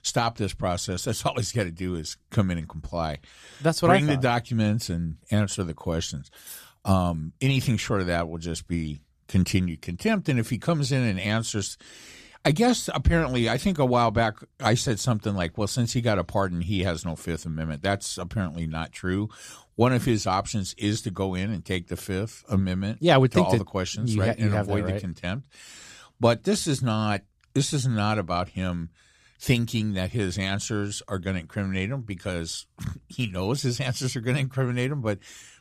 stop this process that's all he's got to do is come in and comply that's what Bring i thought. the documents and answer the questions um, anything short of that will just be continued contempt and if he comes in and answers I guess apparently, I think a while back I said something like, well, since he got a pardon, he has no Fifth Amendment. That's apparently not true. One of his options is to go in and take the Fifth Amendment yeah, I would to think all the questions, right? Ha- and avoid that, right. the contempt. But this is not, this is not about him thinking that his answers are going to incriminate him because he knows his answers are going to incriminate him. But